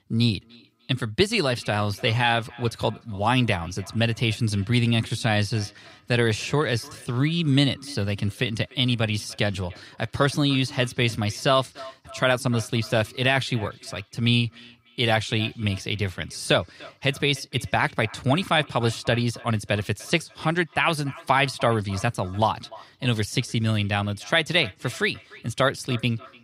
need. And for busy lifestyles, they have what's called wind downs. It's meditations and breathing exercises that are as short as three minutes so they can fit into anybody's schedule. I personally use Headspace myself. I've tried out some of the sleep stuff. It actually works. Like to me, it actually makes a difference. So, Headspace, it's backed by 25 published studies on its benefits, 600,000 five star reviews. That's a lot, and over 60 million downloads. Try it today for free and start sleeping.